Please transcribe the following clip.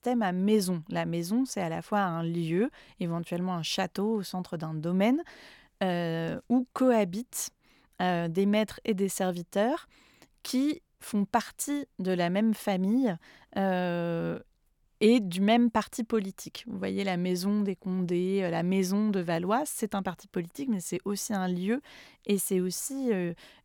à maison. La maison, c'est à la fois un lieu, éventuellement un château au centre d'un domaine, euh, où cohabitent euh, des maîtres et des serviteurs. Qui font partie de la même famille euh, et du même parti politique. Vous voyez, la maison des Condés, la maison de Valois, c'est un parti politique, mais c'est aussi un lieu et c'est aussi euh,